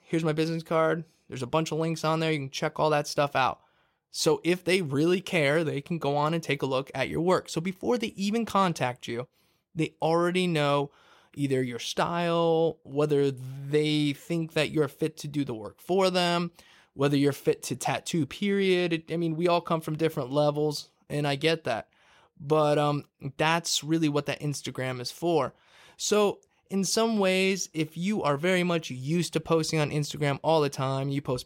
here's my business card. There's a bunch of links on there. You can check all that stuff out. So if they really care, they can go on and take a look at your work. So before they even contact you, they already know. Either your style, whether they think that you're fit to do the work for them, whether you're fit to tattoo, period. I mean, we all come from different levels and I get that. But, um, that's really what that Instagram is for. So in some ways, if you are very much used to posting on Instagram all the time, you